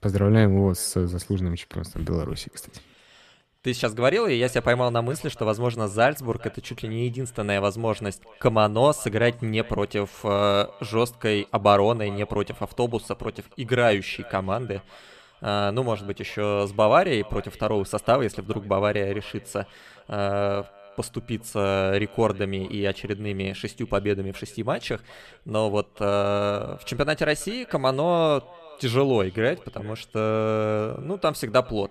Поздравляем его с заслуженным чемпионством Беларуси, кстати. Ты сейчас говорил, и я себя поймал на мысли, что, возможно, Зальцбург это чуть ли не единственная возможность Камано сыграть не против э, жесткой обороны, не против автобуса, против играющей команды. Э, ну, может быть, еще с Баварией против второго состава, если вдруг Бавария решится э, поступиться рекордами и очередными шестью победами в шести матчах. Но вот э, в чемпионате России Камано Тяжело играть, потому что, ну, там всегда